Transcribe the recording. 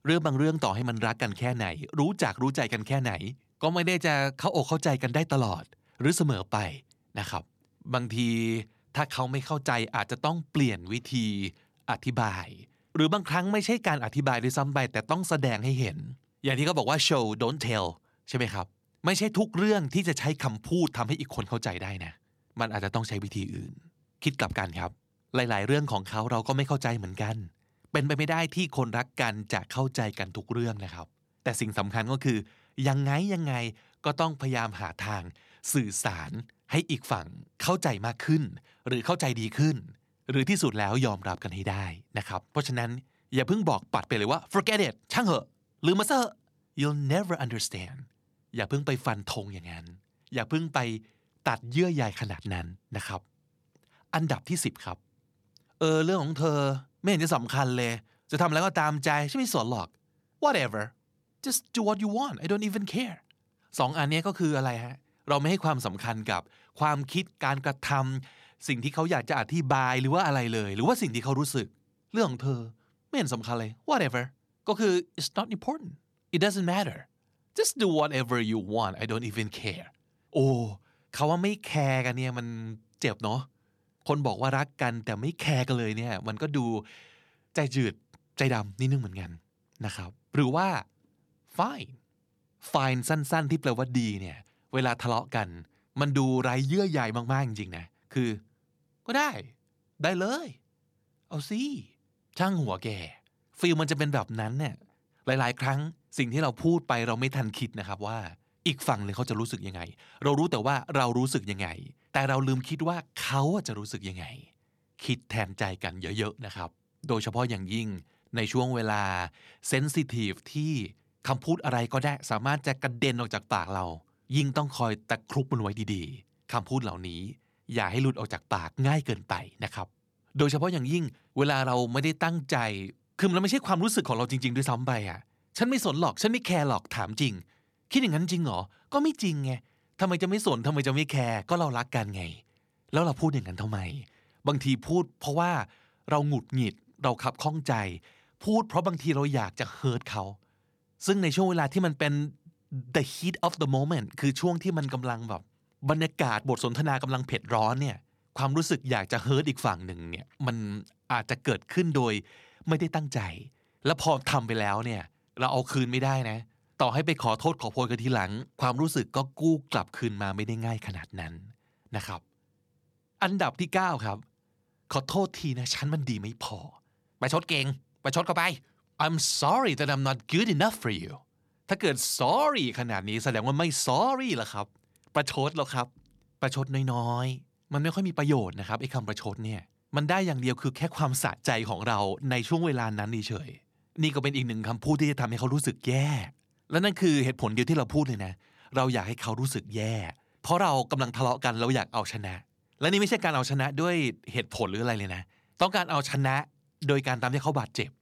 เรื่องบางเรื่องต่อให้มันรักกันแค่ไหนรู้จักรู้ใจกันแค่ไหนก็ไม่ได้จะเข้าอกเข้าใจกันได้ตลอดหรือเสมอไปนะครับบางทีถ้าเขาไม่เข้าใจอาจจะต้องเปลี่ยนวิธีอธิบายหรือบางครั้งไม่ใช่การอธิบายด้วยซ้ำไปแต่ต้องแสดงให้เห็นอย่างที่เขาบอกว่า show don't tell ใช่ไหมครับไม่ใช่ทุกเรื่องที่จะใช้คำพูดทำให้อีกคนเข้าใจได้นะมันอาจจะต้องใช้วิธีอื่นคิดกลับกันครับหลายๆเรื่องของเขาเราก็ไม่เข้าใจเหมือนกันเป็นไปไม่ได้ที่คนรักกันจะเข้าใจกันทุกเรื่องนะครับแต่สิ่งสําคัญก็คือยังไงยังไงก็ต้องพยายามหาทางสื่อสารให้อีกฝั่งเข้าใจมากขึ้นหรือเข้าใจดีขึ้นหรือที่สุดแล้วยอมรับกันให้ได้นะครับเพราะฉะนั้นอย่าเพิ่งบอกปัดไปเลยว่า forget it ช่างเหอะหรือมาซะ you'll never understand อย่าเพิ่งไปฟันธงอย่างนั้นอย่าเพิ่งไปตัดเยื่อใย,ยขนาดนั้นนะครับอันดับที่1ิครับเออเรื่องของเธอไม่เห็นจะสำคัญเลยจะทำแล้วก็ตามใจใช่ไมส่วนหรอก whatever just do what you want I don't even care สองอันนี้ก็คืออะไรฮะเราไม่ให้ความสำคัญกับความคิดการกระทำสิ่งที่เขาอยากจะอธิบายหรือว่าอะไรเลยหรือว่าสิ่งที่เขารู้สึกเรื่ององเธอไม่เห็นสำคัญเลย whatever ก็คือ it's not important it doesn't matter just do whatever you want I don't even care โอ้เขาว่าไม่แคร์กันเนี่ยมันเจ็บเนาะคนบอกว่ารักกันแต่ไม่แคร์กันเลยเนี่ยมันก็ดูใจจืดใจดำนี่นึงเหมือนกันนะครับหรือว่า fine f i สั้นๆที่แปลว่าดีเนี่ยเวลาทะเลาะกันมันดูรายเยื่อใหญ่มากๆจริงนะคือก็ได้ได้เลยเอาสิช่างหัวแก่ฟิลมันจะเป็นแบบนั้นน่ยหลายๆครั้งสิ่งที่เราพูดไปเราไม่ทันคิดนะครับว่าอีกฝั่งเลยเขาจะรู้สึกยังไงเรารู้แต่ว่าเรารู้สึกยังไงแต่เราลืมคิดว่าเขาจะรู้สึกยังไงคิดแทนใจกันเยอะๆนะครับโดยเฉพาะอย่างยิ่งในช่วงเวลาเซนซิทีฟที่คำพูดอะไรก็ได้สามารถจะกระเด็นออกจากปากเรายิ่งต้องคอยตะครุบมันไว้ดีๆคำพูดเหล่านี้อย่าให้หลุดออกจากปากง่ายเกินไปนะครับโดยเฉพาะอย่างยิ่งเวลาเราไม่ได้ตั้งใจคือมันไม่ใช่ความรู้สึกของเราจริงๆด้วยซ้ำไปอะ่ะฉันไม่สนหรอกฉันไม่แคร์หรอกถามจริงคิดอย่างนั้นจริงเหรอก็ไม่จริงไงทำไมจะไม่สนทำไมจะไม่แคร์ก็เรารักกันไงแล้วเราพูดอย่างนั้นทำไมบางทีพูดเพราะว่าเราหงุดหงิดเราขับขล้องใจพูดเพราะบางทีเราอยากจะเฮิร์ตเขาซึ่งในช่วงเวลาที่มันเป็น the heat of the moment คือช่วงที่มันกำลังแบบบรรยากาศบทสนทนากำลังเผ็ดร้อนเนี่ยความรู้สึกอยากจะเฮิร์ตอีกฝั่งหนึ่งเนี่ยมันอาจจะเกิดขึ้นโดยไม่ได้ตั้งใจแล้วพอทำไปแล้วเนี่ยเราเอาคืนไม่ได้นะต่อให้ไปขอโทษขอโพ้กันทีหลังความรู้สึกก็กู้กลับคืนมาไม่ได้ง่ายขนาดนั้นนะครับอันดับที่9ครับขอโทษทีนะฉันมันดีไม่พอไปชดเกง่งไปชดก้าไป I'm sorry that I'm not good enough for you ถ้าเกิด sorry ขนาดนี้แสดงว่าไม่ sorry เหรอครับประชดแหรอครับประชดน้อยน้อยมันไม่ค่อยมีประโยชน์นะครับไอ้คำประชดเนี่ยมันได้อย่างเดียวคือแค่ความสะใจของเราในช่วงเวลานั้นนี่เฉยนี่ก็เป็นอีกหนึ่งคำพูดที่จะทำให้เขารู้สึกแย่และนั่นคือเหตุผลเดียวที่เราพูดเลยนะเราอยากให้เขารู้สึกแย่เพราะเรากําลังทะเลาะกันเราอยากเอาชนะและนี่ไม่ใช่การเอาชนะด้วยเหตุผลหรืออะไรเลยนะต้องการเอาชนะโดยการตามที่เขาบาดเจ็บ